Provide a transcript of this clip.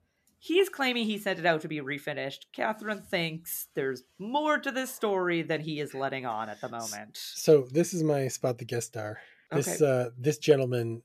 he's claiming he sent it out to be refinished catherine thinks there's more to this story than he is letting on at the moment so this is my spot the guest star okay. this uh this gentleman